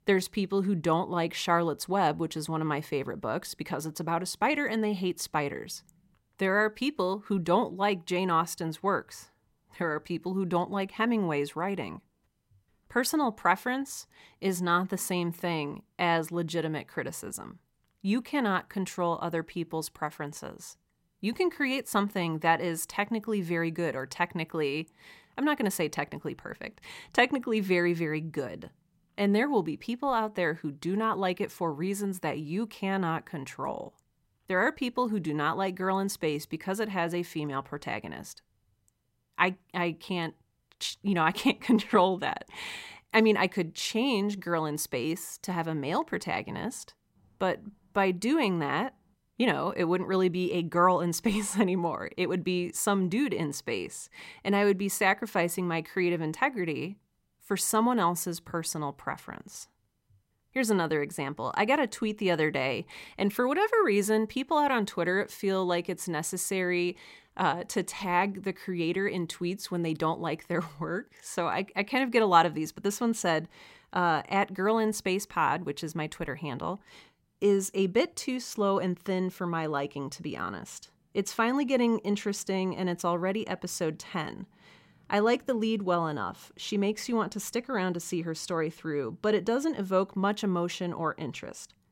There's people who don't like Charlotte's Web, which is one of my favorite books because it's about a spider and they hate spiders. There are people who don't like Jane Austen's works. There are people who don't like Hemingway's writing. Personal preference is not the same thing as legitimate criticism. You cannot control other people's preferences. You can create something that is technically very good or technically, I'm not going to say technically perfect, technically very, very good and there will be people out there who do not like it for reasons that you cannot control there are people who do not like girl in space because it has a female protagonist I, I can't you know i can't control that i mean i could change girl in space to have a male protagonist but by doing that you know it wouldn't really be a girl in space anymore it would be some dude in space and i would be sacrificing my creative integrity for someone else's personal preference. Here's another example. I got a tweet the other day, and for whatever reason, people out on Twitter feel like it's necessary uh, to tag the creator in tweets when they don't like their work. So I, I kind of get a lot of these. But this one said, uh, "At Girl in Space Pod," which is my Twitter handle, is a bit too slow and thin for my liking, to be honest. It's finally getting interesting, and it's already episode ten. I like the lead well enough. She makes you want to stick around to see her story through, but it doesn't evoke much emotion or interest.